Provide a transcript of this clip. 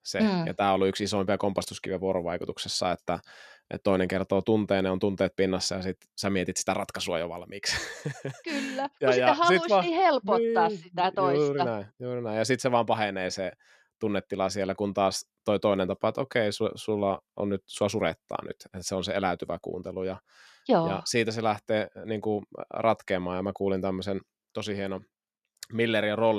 se ja, ja tämä on ollut yksi isoimpia kompastuskirjoja vuorovaikutuksessa, että, että toinen kertoo tunteen ja on tunteet pinnassa ja sitten sä mietit sitä ratkaisua jo valmiiksi. Kyllä, ja, kun sitä ja haluaisi sit vaan, helpottaa niin, sitä toista. Juuri näin, juuri näin. ja sitten se vaan pahenee se tunnetilaa siellä, kun taas toi toinen tapa, että okei, sulla on nyt, sua surettaa nyt, se on se eläytyvä kuuntelu, ja, Joo. ja siitä se lähtee niin kuin, ratkeamaan, ja mä kuulin tämmöisen tosi hienon Millerin